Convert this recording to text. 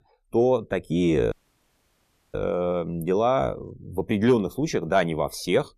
то такие э, дела в определенных случаях, да, не во всех,